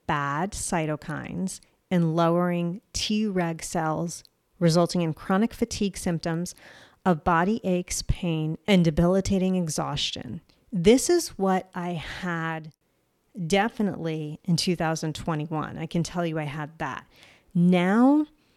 bad cytokines and lowering treg cells resulting in chronic fatigue symptoms of body aches pain and debilitating exhaustion this is what i had definitely in 2021 i can tell you i had that now